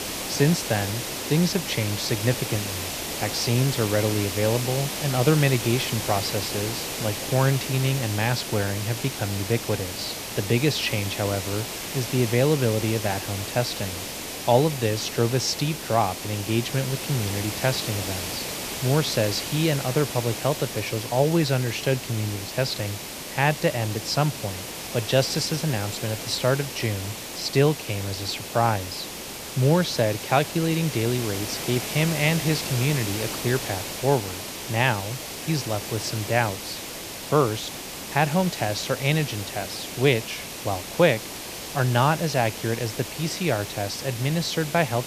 Since then, things have changed significantly. Vaccines are readily available, and other mitigation processes, like quarantining and mask wearing, have become ubiquitous. The biggest change, however, is the availability of at home testing. All of this drove a steep drop in engagement with community testing events. Moore says he and other public health officials always understood community testing had to end at some point, but Justice's announcement at the start of June still came as a surprise. Moore said calculating daily rates gave him and his community a clear path forward. Now, he's left with some doubts. First, at home tests are antigen tests, which, while quick, are not as accurate as the PCR tests administered by